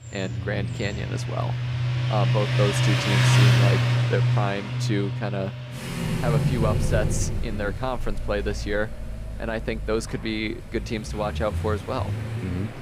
and mm-hmm. Grand Canyon as well. Um, both those two teams seem like they're primed to kind of have a few upsets in mm-hmm. their conference play this year. And I think those could be good teams to watch out for as well.